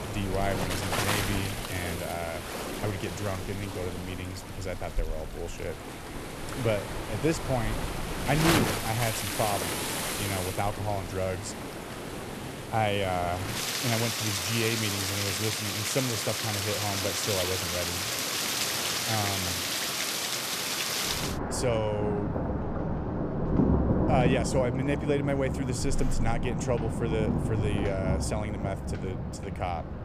DUI when I was in the Navy, and uh, I would get drunk and then go to the meetings because I thought they were all bullshit. But at this point, I knew I had some problems. You know, with alcohol and drugs. I, uh, and i went to these ga meetings and was listening and some of this stuff kind of hit home but still i wasn't ready um, so uh, yeah so i manipulated my way through the system to not get in trouble for the, for the uh, selling the meth to the, to the cop